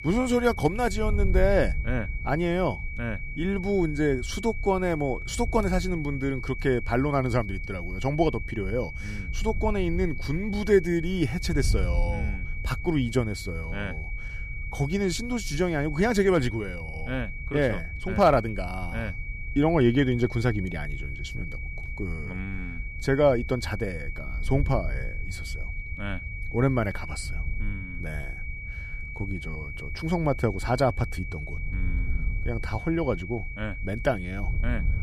무슨 소리야? 겁나 지었는데. 아니에요. 일부 이제 수도권에 뭐 수도권에 사시는 분들은 그렇게 반론하는 사람들이 있더라고요. 정보가 더 필요해요. 음. 수도권에 있는 군부대들이 해체됐어요. 음. 밖으로 이전했어요. 거기는 신도시 지정이 아니고 그냥 재개발지구예요. 그렇죠. 송파라든가. 이런 거 얘기해도 이제 군사 기밀이 아니죠 이제 10년도 고그 음. 제가 있던 자대가 송파에 있었어요. 네. 오랜만에 가봤어요. 음. 네, 거기 저저 저 충성마트하고 사자 아파트 있던 곳 음. 그냥 다 홀려가지고 네. 맨땅이에요. 네.